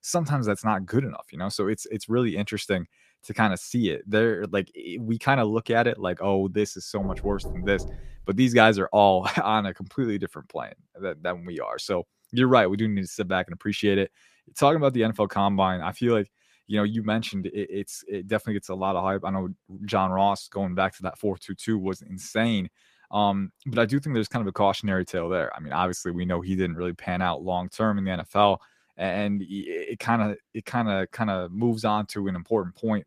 sometimes that's not good enough. You know so it's it's really interesting to kind of see it. They're like we kind of look at it like oh this is so much worse than this, but these guys are all on a completely different plane than, than we are. So you're right we do need to sit back and appreciate it talking about the nfl combine i feel like you know you mentioned it, it's it definitely gets a lot of hype i know john ross going back to that 422 was insane um, but i do think there's kind of a cautionary tale there i mean obviously we know he didn't really pan out long term in the nfl and it kind of it kind of kind of moves on to an important point